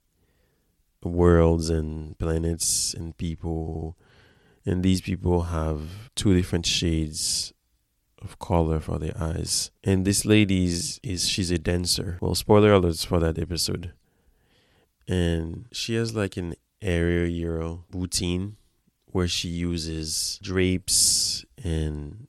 worlds and planets and people, and these people have two different shades of color for the eyes and this lady is, is she's a dancer well spoiler alerts for that episode and she has like an aerial routine where she uses drapes and